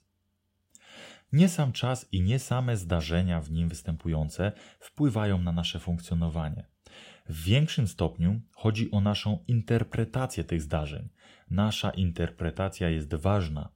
Nie sam czas i nie same zdarzenia w nim występujące wpływają na nasze funkcjonowanie. W większym stopniu chodzi o naszą interpretację tych zdarzeń. Nasza interpretacja jest ważna,